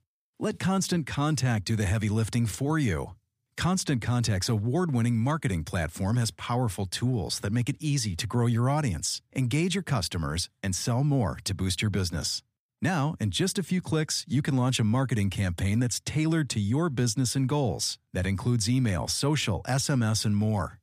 Let Constant Contact do the heavy lifting for you. Constant Contact's award winning marketing platform has powerful tools that make it easy to grow your audience, engage your customers, and sell more to boost your business. Now, in just a few clicks, you can launch a marketing campaign that's tailored to your business and goals, that includes email, social, SMS, and more,